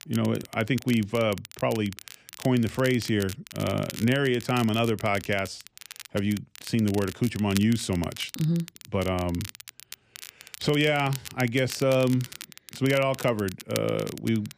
You know, I think we've uh, probably coined the phrase here. Uh, Nary a time on other podcasts. Have you seen the word accoutrement used so much? Mm-hmm. But um so yeah, I guess um so. We got it all covered. Uh We,